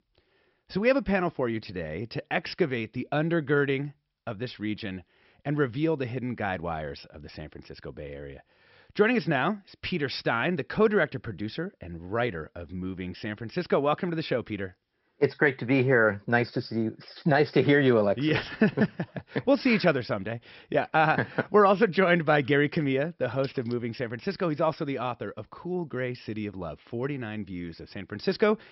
So, we have a panel for you today to excavate the undergirding of this region. And reveal the hidden guide wires of the San Francisco Bay Area. Joining us now is Peter Stein, the co director, producer, and writer of Moving San Francisco. Welcome to the show, Peter. It's great to be here. Nice to see you. It's nice to hear you, Alexis. Yes. we'll see each other someday. Yeah. Uh, we're also joined by Gary Camilla, the host of Moving San Francisco. He's also the author of Cool Gray City of Love 49 Views of San Francisco